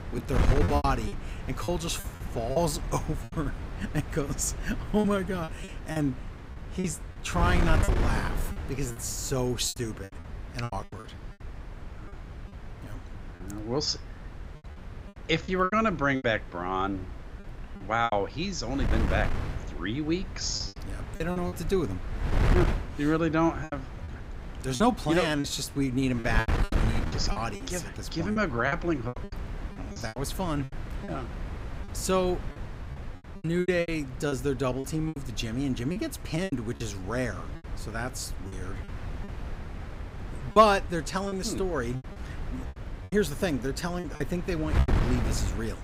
with their whole body, and Cole just falls over and goes, "Oh my god!" And he's trying not to laugh because it's so stupid and awkward. Yeah, uh, we'll see. If you were going to bring back Braun, wow, he's only been back three weeks. Yeah, they don't know what to do with him. Yeah, you really don't have. There's no plan. You know, it's just we need him back because we need just bodies give, at this point. Give him a grappling hook. Well, that was fun. Yeah. So New Day does their double team move to Jimmy, and Jimmy gets pinned, which is rare. So that's weird. But they're telling the story. Hmm. Here's the thing. They're telling, I think they want you to believe this is real